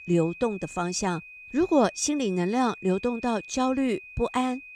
流动的方向。如果心理能量流动到焦虑、不安